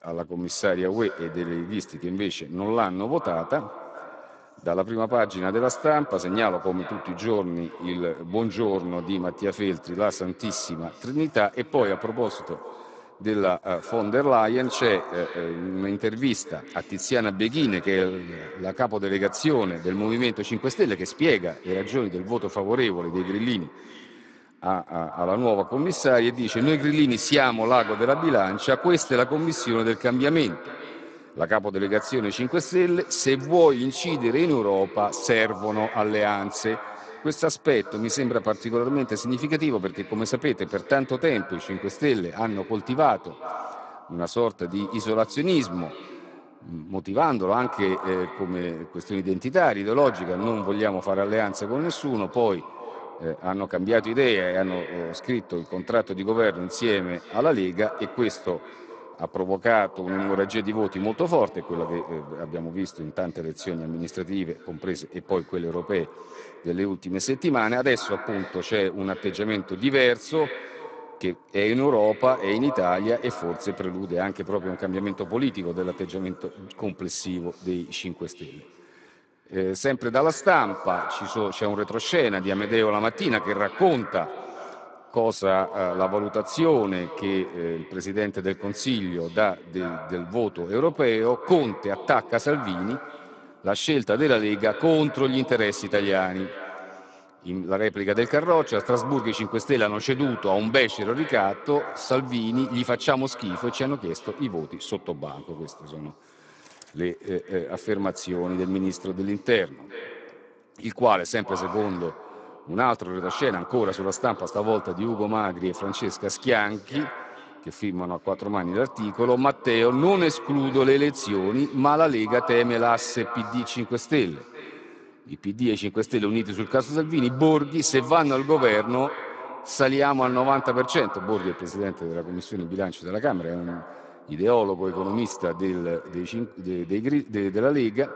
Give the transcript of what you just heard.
alla commissaria UE e dei liste che invece non l'hanno votata. Dalla prima pagina della stampa segnalo come tutti i giorni il buongiorno di Mattia Feltri, la santissima Trinità e poi a proposito della von der Leyen c'è un'intervista a Tiziana Beghine che è la capodelegazione del Movimento 5 Stelle che spiega le ragioni del voto favorevole dei Grillini alla nuova commissaria e dice noi Grillini siamo l'ago della bilancia questa è la commissione del cambiamento la capodelegazione 5 Stelle se vuoi incidere in Europa servono alleanze questo aspetto mi sembra particolarmente significativo perché come sapete per tanto tempo i 5 Stelle hanno coltivato una sorta di isolazionismo motivandolo anche eh, come questione identitaria, ideologica, non vogliamo fare alleanze con nessuno poi eh, hanno cambiato idea e hanno scritto il contratto di governo insieme alla Lega e questo ha provocato un'emorragia di voti molto forte, quella che eh, abbiamo visto in tante elezioni amministrative comprese e poi quelle europee delle ultime settimane. Adesso appunto c'è un atteggiamento diverso che è in Europa e in Italia e forse prelude anche proprio a un cambiamento politico dell'atteggiamento complessivo dei 5 Stelle. Eh, sempre dalla stampa ci so, c'è un retroscena di Amedeo la mattina che racconta cosa, eh, la valutazione che eh, il presidente del Consiglio dà del, del voto europeo, Conte attacca Salvini. La scelta della Lega contro gli interessi italiani. In la replica del Carroccio, Strasburgo e 5 Stelle hanno ceduto a un becero ricatto, Salvini gli facciamo schifo e ci hanno chiesto i voti sotto banco, queste sono le eh, affermazioni del Ministro dell'Interno il quale sempre secondo un altro retroscena, ancora sulla stampa stavolta di Ugo Magri e Francesca Schianchi che firmano a quattro mani l'articolo Matteo non escludo le elezioni ma la Lega teme l'asse PD 5 Stelle i PD e 5 Stelle uniti sul caso Salvini Borghi se vanno al governo saliamo al 90% Borghi è il presidente della commissione bilancio della Camera è un ideologo economista del, dei, dei, dei, dei, della Lega